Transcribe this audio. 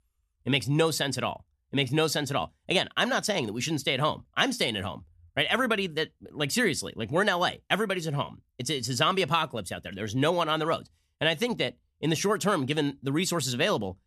It makes no sense at all. It makes no sense at all. Again, I'm not saying that we shouldn't stay at home. I'm staying at home. Right, everybody that, like, seriously, like, we're in LA. Everybody's at home. It's a, it's a zombie apocalypse out there. There's no one on the roads. And I think that in the short term, given the resources available,